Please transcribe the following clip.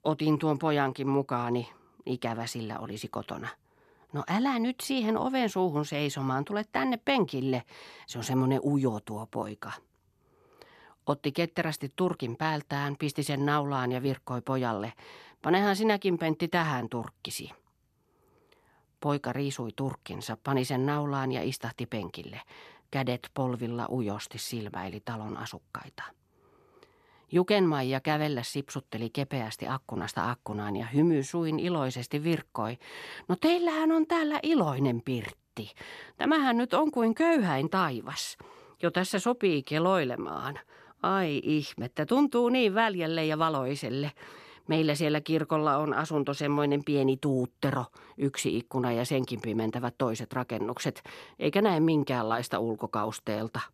Otin tuon pojankin mukaani, ikävä sillä olisi kotona. No älä nyt siihen oven suuhun seisomaan, tule tänne penkille. Se on semmoinen ujo tuo poika. Otti ketterästi turkin päältään, pisti sen naulaan ja virkkoi pojalle. Panehan sinäkin pentti tähän turkkisi. Poika riisui turkkinsa, pani sen naulaan ja istahti penkille. Kädet polvilla ujosti silmäili talon asukkaita. Juken ja kävellä sipsutteli kepeästi akkunasta akkunaan ja hymy suin iloisesti virkkoi. No teillähän on täällä iloinen pirtti. Tämähän nyt on kuin köyhäin taivas. Jo tässä sopii keloilemaan. Ai ihmettä, tuntuu niin väljelle ja valoiselle. Meillä siellä kirkolla on asunto semmoinen pieni tuuttero, yksi ikkuna ja senkin pimentävät toiset rakennukset, eikä näe minkäänlaista ulkokausteelta.